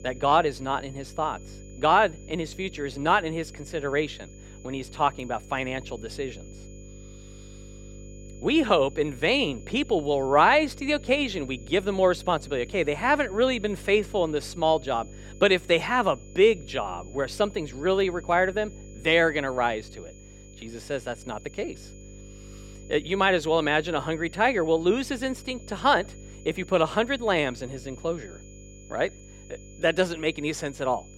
That God is not in his thoughts. God in his future is not in his consideration when he's talking about financial decisions. We hope in vain people will rise to the occasion. We give them more responsibility. Okay, they haven't really been faithful in this small job, but if they have a big job where something's really required of them, they're gonna rise to it. Jesus says that's not the case. You might as well imagine a hungry tiger will lose his instinct to hunt if you put a hundred lambs in his enclosure, right? That doesn't make any sense at all.